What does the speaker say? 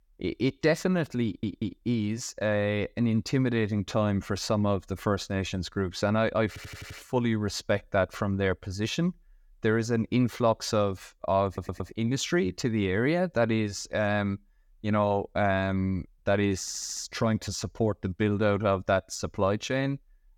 it, it definitely is a, an intimidating time for some of the First Nations groups, and I, I fully respect that from their position. There is an influx of, of industry to the area that is, um, you know, um, that is trying to support the build out of that supply chain.